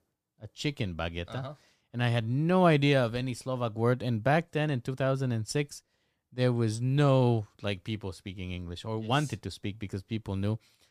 a chicken baguette. Uh-huh. And I had no idea of any Slovak word. And back then in 2006, there was no, like, people speaking English or yes. wanted to speak because people knew.